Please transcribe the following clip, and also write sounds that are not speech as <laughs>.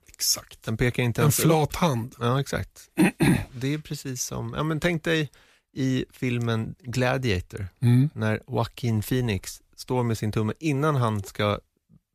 Exakt, Den pekar inte en upp. flat hand. Ja, exakt. <laughs> det är precis som, ja, men tänk dig i filmen Gladiator, mm. när Wackin Phoenix Står med sin tumme innan han ska